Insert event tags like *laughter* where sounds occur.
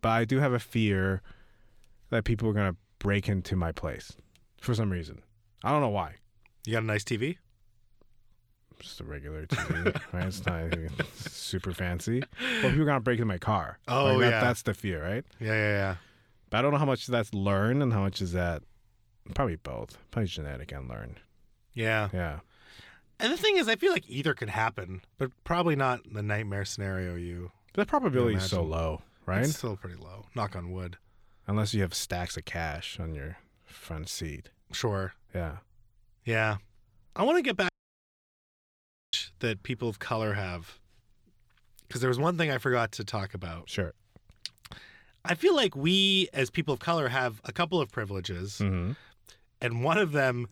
but I do have a fear that people are going to break into my place for some reason. I don't know why. You got a nice TV? Just a regular TV, right? *laughs* it's not it's super fancy. Well, people got going to break in my car. Oh, right, that, yeah. That's the fear, right? Yeah, yeah, yeah. But I don't know how much that's learned and how much is that probably both. Probably genetic and learned. Yeah. Yeah. And the thing is, I feel like either could happen, but probably not the nightmare scenario you. The probability is so low, right? It's still pretty low, knock on wood. Unless you have stacks of cash on your front seat. Sure. Yeah. Yeah. I want to get back that people of color have, because there was one thing I forgot to talk about. Sure, I feel like we as people of color have a couple of privileges, mm-hmm. and one of them